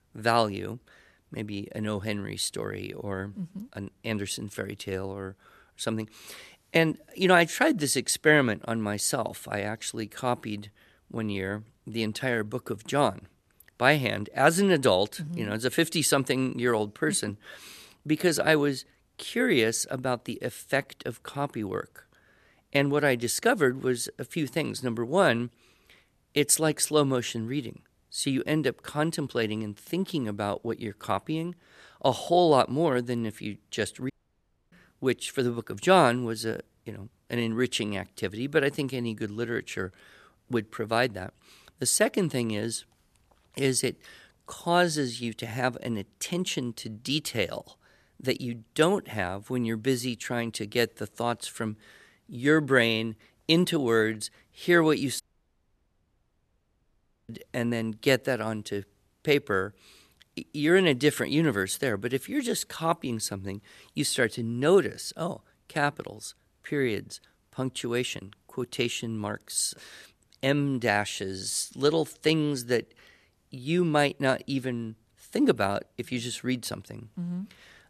value, maybe an O. Henry story or mm-hmm. an Anderson fairy tale or, or something. And, you know, I tried this experiment on myself. I actually copied one year the entire book of John by hand as an adult, mm-hmm. you know, as a 50 something year old person, mm-hmm. because I was curious about the effect of copywork and what i discovered was a few things number 1 it's like slow motion reading so you end up contemplating and thinking about what you're copying a whole lot more than if you just read right which for the book of john was a, you know, an enriching activity but i think any good literature would provide that the second thing is is it causes you to have an attention to detail that you don't have when you're busy trying to get the thoughts from your brain into words, hear what you said, said, and then get that onto paper, you're in a different universe there. But if you're just copying something, you start to notice oh, capitals, periods, punctuation, quotation marks, M dashes, little things that you might not even think about if you just read something. Mm-hmm.